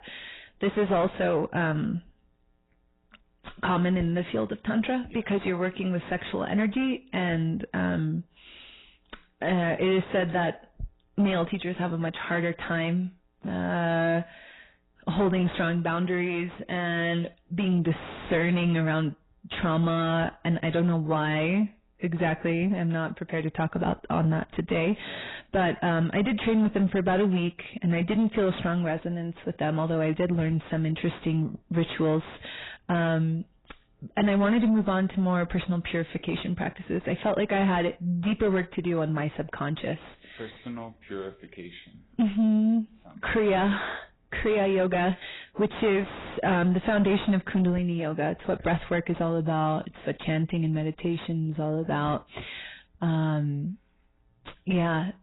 this is also um common in the field of tantra because you're working with sexual energy and um uh it is said that male teachers have a much harder time uh holding strong boundaries and being discerning around trauma and I don't know why Exactly, I'm not prepared to talk about on that today, but um, I did train with them for about a week, and I didn't feel a strong resonance with them. Although I did learn some interesting rituals, um, and I wanted to move on to more personal purification practices. I felt like I had deeper work to do on my subconscious. Personal purification. Mm-hmm. Sounds- Kriya. Kriya Yoga, which is um, the foundation of Kundalini Yoga. It's what breath work is all about. It's what chanting and meditation is all about. Um, yeah.